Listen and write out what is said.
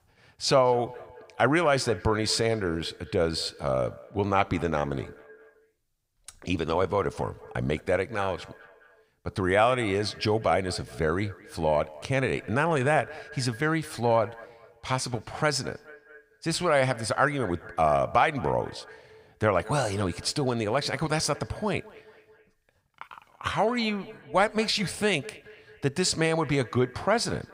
So I realize that Bernie Sanders does uh, will not be the nominee, even though I voted for him. I make that acknowledgement but the reality is Joe Biden is a very flawed candidate and not only that he's a very flawed possible president this is what i have this argument with uh, biden bros they're like well you know he could still win the election i go that's not the point how are you what makes you think that this man would be a good president